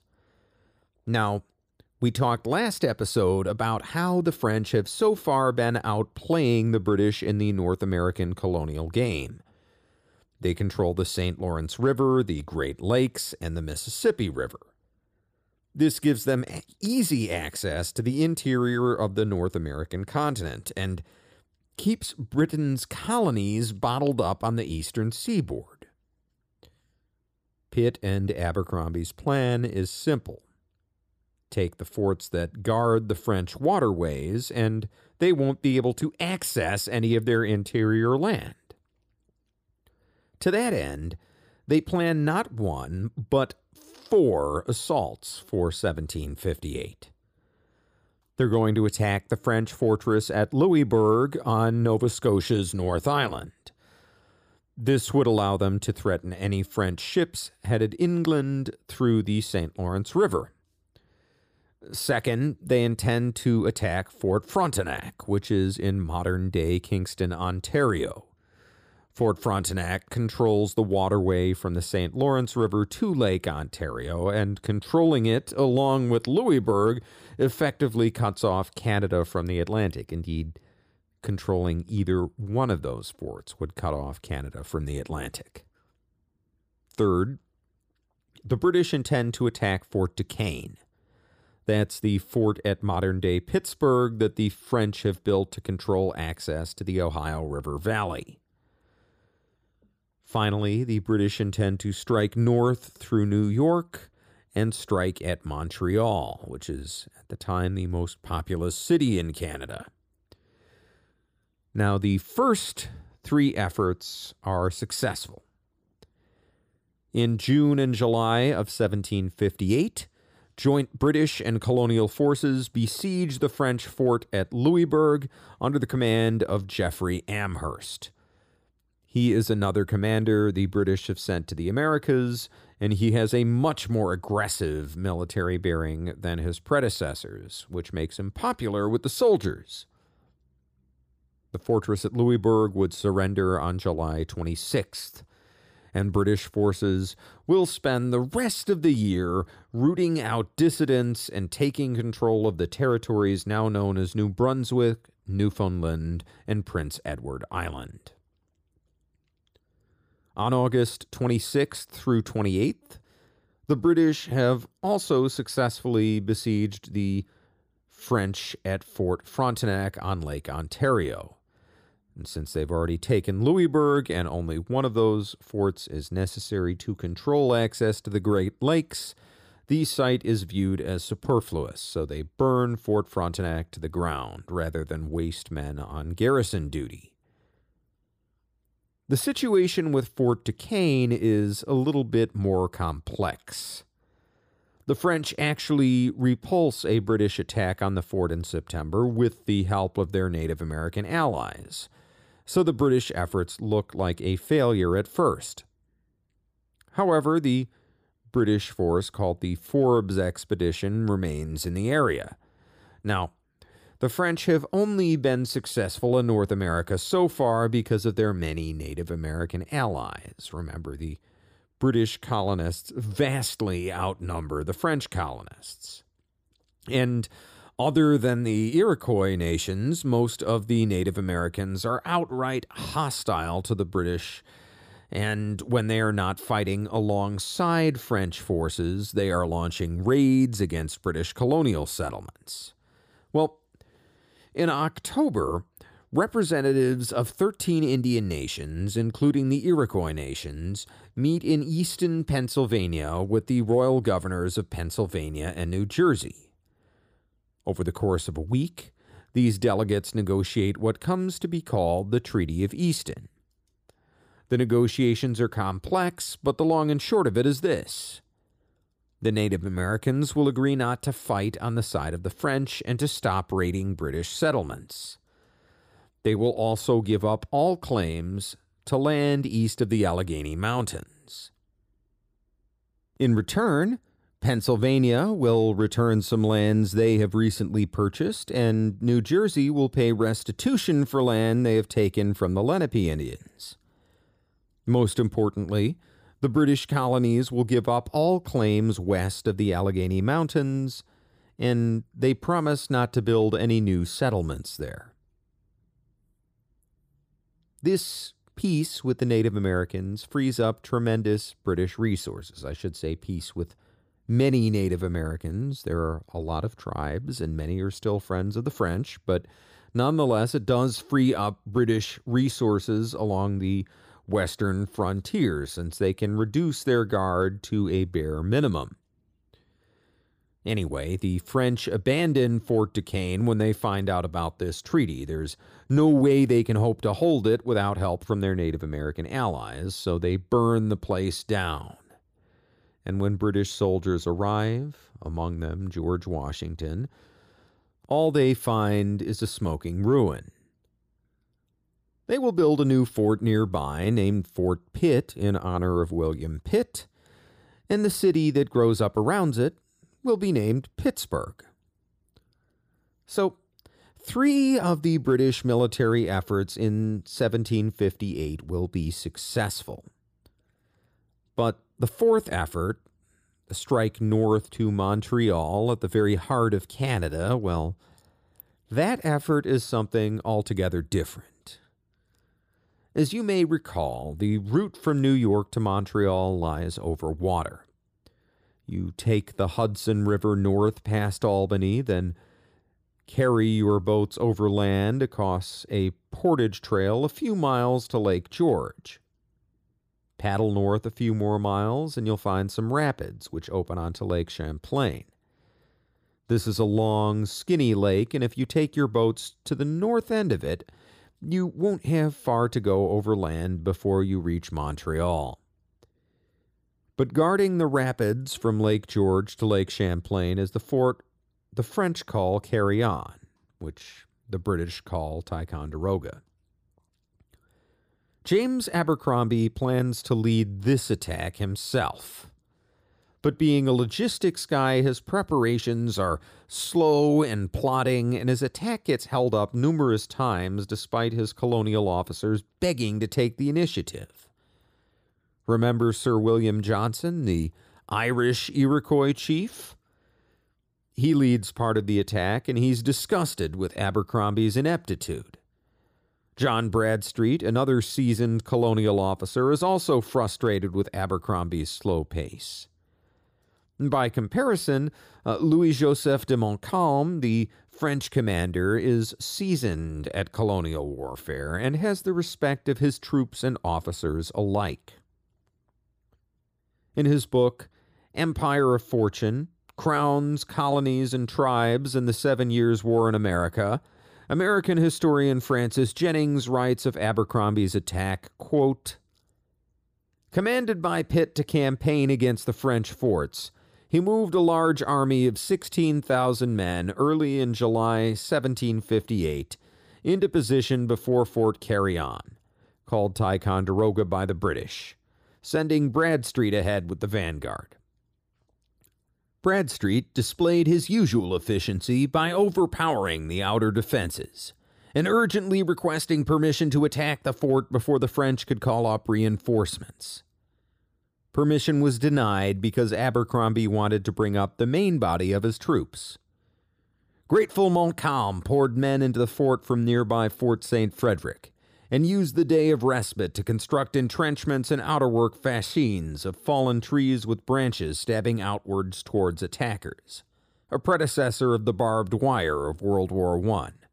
Now, we talked last episode about how the French have so far been outplaying the British in the North American colonial game. They control the St. Lawrence River, the Great Lakes, and the Mississippi River. This gives them easy access to the interior of the North American continent and keeps Britain's colonies bottled up on the eastern seaboard. Pitt and Abercrombie's plan is simple take the forts that guard the French waterways, and they won't be able to access any of their interior land. To that end, they plan not one, but four assaults for 1758. They're going to attack the French fortress at Louisbourg on Nova Scotia's North Island. This would allow them to threaten any French ships headed England through the St. Lawrence River. Second, they intend to attack Fort Frontenac, which is in modern day Kingston, Ontario. Fort Frontenac controls the waterway from the St. Lawrence River to Lake Ontario, and controlling it, along with Louisbourg, effectively cuts off Canada from the Atlantic. Indeed, controlling either one of those forts would cut off Canada from the Atlantic. Third, the British intend to attack Fort Duquesne. That's the fort at modern day Pittsburgh that the French have built to control access to the Ohio River Valley. Finally, the British intend to strike north through New York and strike at Montreal, which is at the time the most populous city in Canada. Now, the first three efforts are successful. In June and July of 1758, joint British and colonial forces besiege the French fort at Louisbourg under the command of Geoffrey Amherst. He is another commander the British have sent to the Americas, and he has a much more aggressive military bearing than his predecessors, which makes him popular with the soldiers. The fortress at Louisbourg would surrender on July 26th, and British forces will spend the rest of the year rooting out dissidents and taking control of the territories now known as New Brunswick, Newfoundland, and Prince Edward Island. On August 26th through 28th, the British have also successfully besieged the French at Fort Frontenac on Lake Ontario. And since they've already taken Louisburg and only one of those forts is necessary to control access to the Great Lakes, the site is viewed as superfluous. So they burn Fort Frontenac to the ground rather than waste men on garrison duty the situation with fort duquesne is a little bit more complex the french actually repulse a british attack on the fort in september with the help of their native american allies so the british efforts look like a failure at first however the british force called the forbes expedition remains in the area now The French have only been successful in North America so far because of their many Native American allies. Remember, the British colonists vastly outnumber the French colonists. And other than the Iroquois nations, most of the Native Americans are outright hostile to the British. And when they are not fighting alongside French forces, they are launching raids against British colonial settlements. Well, in October, representatives of 13 Indian nations, including the Iroquois nations, meet in Easton, Pennsylvania, with the royal governors of Pennsylvania and New Jersey. Over the course of a week, these delegates negotiate what comes to be called the Treaty of Easton. The negotiations are complex, but the long and short of it is this. The Native Americans will agree not to fight on the side of the French and to stop raiding British settlements. They will also give up all claims to land east of the Allegheny Mountains. In return, Pennsylvania will return some lands they have recently purchased, and New Jersey will pay restitution for land they have taken from the Lenape Indians. Most importantly, the British colonies will give up all claims west of the Allegheny Mountains, and they promise not to build any new settlements there. This peace with the Native Americans frees up tremendous British resources. I should say, peace with many Native Americans. There are a lot of tribes, and many are still friends of the French, but nonetheless, it does free up British resources along the Western frontier, since they can reduce their guard to a bare minimum. Anyway, the French abandon Fort Duquesne when they find out about this treaty. There's no way they can hope to hold it without help from their Native American allies, so they burn the place down. And when British soldiers arrive, among them George Washington, all they find is a smoking ruin. They will build a new fort nearby named Fort Pitt in honor of William Pitt, and the city that grows up around it will be named Pittsburgh. So, three of the British military efforts in 1758 will be successful. But the fourth effort, a strike north to Montreal at the very heart of Canada, well, that effort is something altogether different. As you may recall, the route from New York to Montreal lies over water. You take the Hudson River north past Albany, then carry your boats overland across a portage trail a few miles to Lake George. Paddle north a few more miles and you'll find some rapids which open onto Lake Champlain. This is a long, skinny lake, and if you take your boats to the north end of it, you won't have far to go overland before you reach Montreal. But guarding the rapids from Lake George to Lake Champlain is the fort, the French call Carryon, which the British call Ticonderoga. James Abercrombie plans to lead this attack himself, but being a logistics guy, his preparations are slow and plodding, and his attack gets held up numerous times despite his colonial officers begging to take the initiative. remember sir william johnson, the irish iroquois chief? he leads part of the attack, and he's disgusted with abercrombie's ineptitude. john bradstreet, another seasoned colonial officer, is also frustrated with abercrombie's slow pace. By comparison, uh, Louis Joseph de Montcalm, the French commander, is seasoned at colonial warfare and has the respect of his troops and officers alike. In his book, Empire of Fortune Crowns, Colonies, and Tribes in the Seven Years' War in America, American historian Francis Jennings writes of Abercrombie's attack quote, Commanded by Pitt to campaign against the French forts, he moved a large army of 16,000 men early in July 1758 into position before Fort Carrion, called Ticonderoga by the British, sending Bradstreet ahead with the vanguard. Bradstreet displayed his usual efficiency by overpowering the outer defenses and urgently requesting permission to attack the fort before the French could call up reinforcements. Permission was denied because Abercrombie wanted to bring up the main body of his troops. Grateful Montcalm poured men into the fort from nearby Fort St. Frederick and used the day of respite to construct entrenchments and outerwork fascines of fallen trees with branches stabbing outwards towards attackers, a predecessor of the barbed wire of World War I.